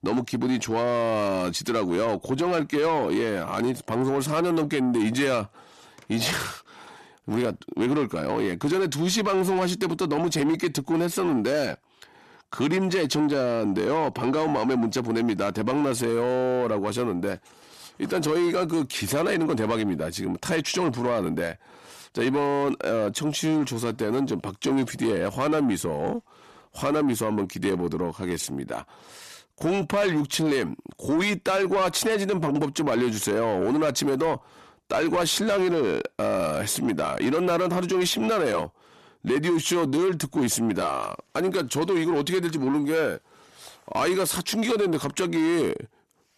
너무 기분이 좋아지더라고요. 고정할게요. 예, 아니 방송을 4년 넘게 했는데 이제야 이제 우리가 왜 그럴까요? 예, 그 전에 2시 방송 하실 때부터 너무 재미있게듣고 했었는데 그림자 애청자인데요. 반가운 마음에 문자 보냅니다. 대박 나세요라고 하셨는데 일단 저희가 그 기사나 있는 건 대박입니다. 지금 타의 추정을 불허하는데 자, 이번 청취율 조사 때는 좀박정희 피디의 환한 미소, 환한 미소 한번 기대해 보도록 하겠습니다. 0867님 고이 딸과 친해지는 방법 좀 알려주세요. 오늘 아침에도 딸과 신랑이를 어, 했습니다. 이런 날은 하루 종일 심란해요. 라디오쇼 늘 듣고 있습니다. 아니 그러니까 저도 이걸 어떻게 해야 될지 모르는 게 아이가 사춘기가 됐는데 갑자기